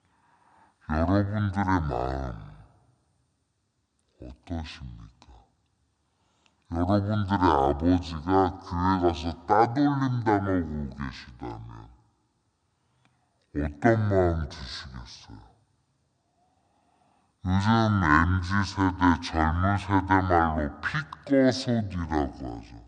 여러분들의 마음 어떠십니까? 여러분들의 아버지가 교회 가서 따돌림 당하고 계시다면 어떤 마음 드시겠어요? 요즘 MZ세대, 젊은 세대 말로 피꺼소디라고 하죠.